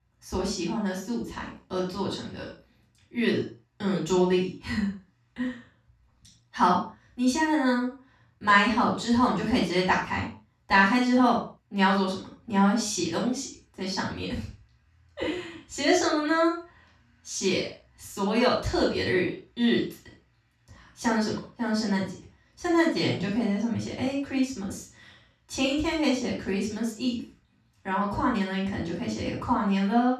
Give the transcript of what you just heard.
所喜欢的素材而做成的日，嗯，桌历。好，你现在呢买好之后，你就可以直接打开。打开之后，你要做什么？你要写东西在上面。写 什么呢？写所有特别的日日子，像是什么？像圣诞节。圣诞节你就可以在上面写，诶 c h r i s t m a s 前一天可以写 Christmas Eve，然后跨年了你可能就可以写一个跨年